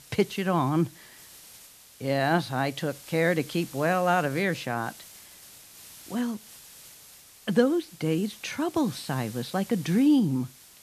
pitch it on. Yes, I took care to keep well out of earshot. Well, those days trouble Silas like a dream.